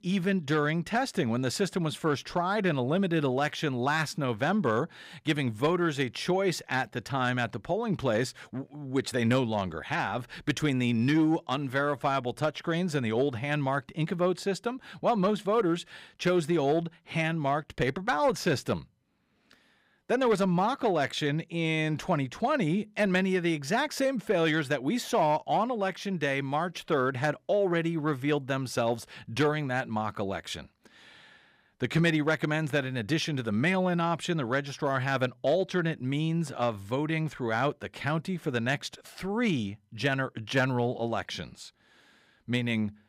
even during testing. When the system was first tried in a limited election last November, giving voters a choice at the time at the polling place, w- which they no longer have, between the new unverifiable touchscreens and the old hand marked IncaVote system, While well, most voters chose the old hand marked paper ballot system. Then there was a mock election in 2020, and many of the exact same failures that we saw on Election Day, March 3rd, had already revealed themselves during that mock election. The committee recommends that, in addition to the mail in option, the registrar have an alternate means of voting throughout the county for the next three gener- general elections, meaning